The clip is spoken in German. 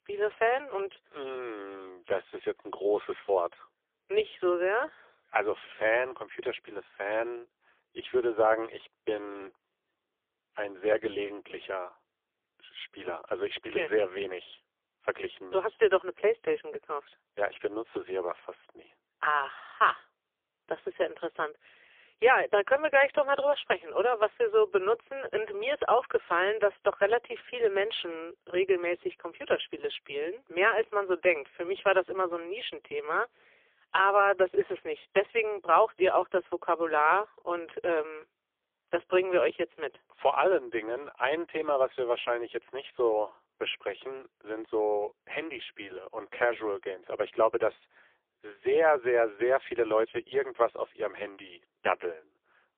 und. Mm, das ist jetzt ein großes Wort. Nicht so sehr? Also, Fan, Computerspiele-Fan. Ich würde sagen, ich bin ein sehr gelegentlicher Spieler. Also, ich spiele okay. sehr wenig verglichen. Mit. Du hast dir doch eine Playstation gekauft. Ja, ich benutze sie aber fast nie. Aha. Das ist ja interessant. Ja, da können wir gleich doch mal drüber sprechen, oder was wir so benutzen. Und mir ist aufgefallen, dass doch relativ viele Menschen regelmäßig Computerspiele spielen, mehr als man so denkt. Für mich war das immer so ein Nischenthema, aber das ist es nicht. Deswegen braucht ihr auch das Vokabular und ähm, das bringen wir euch jetzt mit. Vor allen Dingen, ein Thema, was wir wahrscheinlich jetzt nicht so besprechen, sind so Handyspiele und Casual Games. Aber ich glaube, dass sehr, sehr, sehr viele Leute irgendwas auf ihrem Handy daddeln.